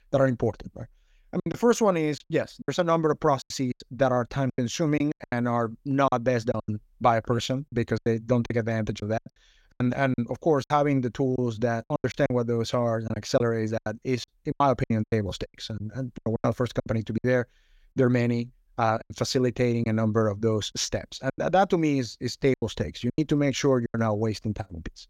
that are important. right? I mean, the first one is yes, there's a number of processes that are time consuming and are not best done by a person because they don't take advantage of that. And and of course, having the tools that understand what those are and accelerate that is, in my opinion, table stakes. And, and you know, we're not the first company to be there. There are many, uh, and facilitating a number of those steps. And that, that to me is is table stakes. You need to make sure you're not wasting time on